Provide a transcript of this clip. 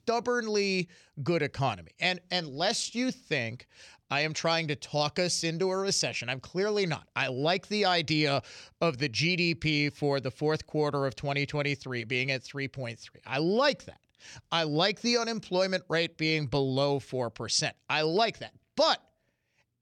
good economy. And unless you think I am trying to talk us into a recession, I'm clearly not. I like the idea of the GDP for the fourth quarter of 2023 being at 3.3. I like that. I like the unemployment rate being below 4%. I like that. But.